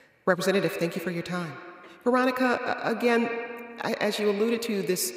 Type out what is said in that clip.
Representative, thank you for your time, Veronica. Again, as you alluded to, this